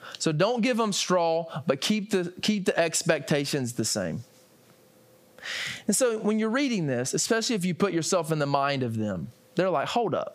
so don't give them straw but keep the keep the expectations the same and so when you're reading this especially if you put yourself in the mind of them they're like hold up